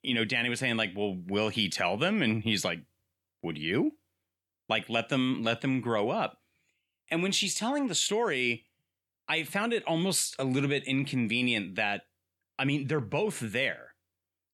you know danny was saying like well will he tell them and he's like would you like let them let them grow up and when she's telling the story i found it almost a little bit inconvenient that i mean they're both there